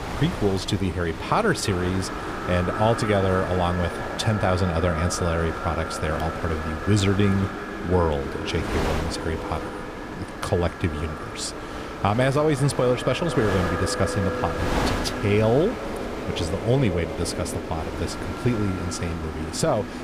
prequels to the Harry Potter series. And all together, along with 10,000 other ancillary products, they're all part of the Wizarding World, J.K. Rowling's Harry Potter collective universe. Um, as always, in spoiler specials, we are going to be discussing the plot in detail. Which is the only way to discuss the plot of this completely insane movie. So,